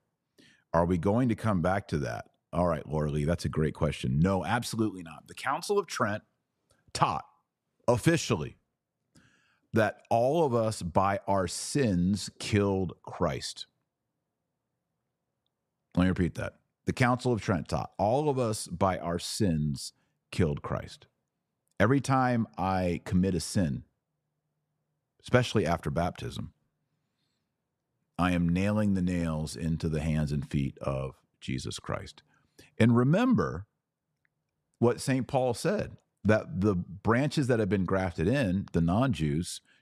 Are we going to come back to that? All right, Laura Lee, that's a great question. No, absolutely not. The Council of Trent taught officially that all of us by our sins killed Christ. Let me repeat that. The Council of Trent taught all of us by our sins killed Christ. Every time I commit a sin, especially after baptism, I am nailing the nails into the hands and feet of Jesus Christ. And remember what St. Paul said that the branches that have been grafted in, the non Jews,